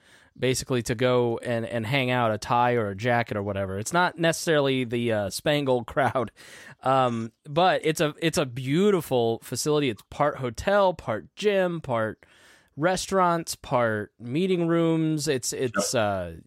basically to go and, and hang out, a tie or a jacket or whatever. It's not necessarily the uh, spangled crowd, um, but it's a it's a beautiful facility. It's part hotel, part gym, part restaurants, part meeting rooms. It's it's sure.